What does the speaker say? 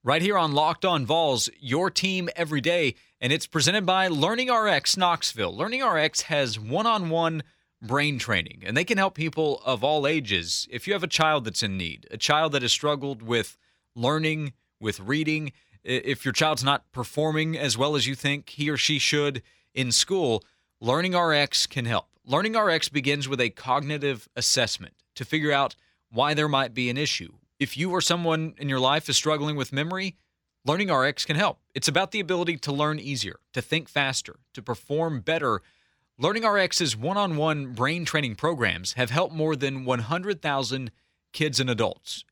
right here on Locked On Vols, your team every day. And it's presented by Learning Rx Knoxville. Learning RX has one-on-one. Brain training and they can help people of all ages. If you have a child that's in need, a child that has struggled with learning, with reading, if your child's not performing as well as you think he or she should in school, learning Rx can help. Learning Rx begins with a cognitive assessment to figure out why there might be an issue. If you or someone in your life is struggling with memory, learning Rx can help. It's about the ability to learn easier, to think faster, to perform better learning rx's one-on-one brain training programs have helped more than 100000 kids and adults